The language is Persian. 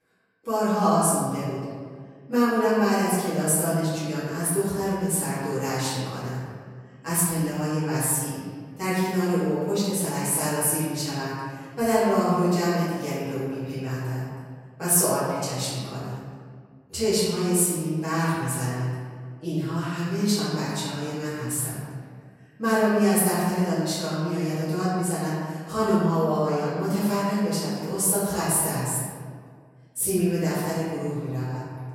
بارها آزموده بود معمولا بعد از کلاس دانشجویان از دختر و پسر دورش میکنند از پله های وسیع در کنار او و پشت سرش سر, سر و زیر زیر میشوند و در راه رو جمع دیگری به او میپیوندند و سوال پیچش میکنند چشم های سیمین برق میزند اینها همهشان بچه های من هستند. مرامی از دفتر دانشگاه می و داد می زند خانم ها و آقایان متفرق بشوید استاد خسته است. سیمی به دفتر گروه می رود.